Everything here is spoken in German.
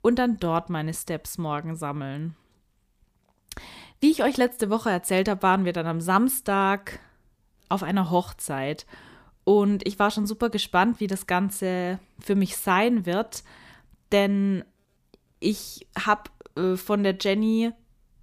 und dann dort meine Steps morgen sammeln. Wie ich euch letzte Woche erzählt habe, waren wir dann am Samstag auf einer Hochzeit. Und ich war schon super gespannt, wie das Ganze für mich sein wird. Denn ich habe äh, von der Jenny,